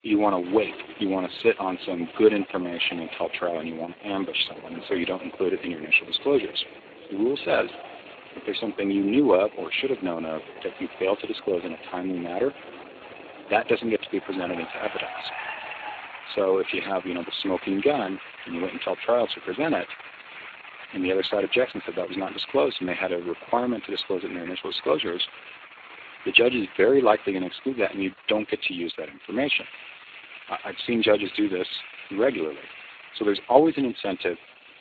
you want to wait. You want to sit on some good information until trial and you want to ambush someone. And so you don't include it in your initial disclosures. The rule says if there's something you knew of or should have known of that you failed to disclose in a timely matter, that doesn't get to be presented into evidence. So if you have, you know, the smoking gun and you wait until trial to present it, and the other side objects and said that was not disclosed and they had a requirement to disclose it in their initial disclosures, the judge is very likely going to exclude that and you don't get to use that information. I've seen judges do this regularly. So there's always an incentive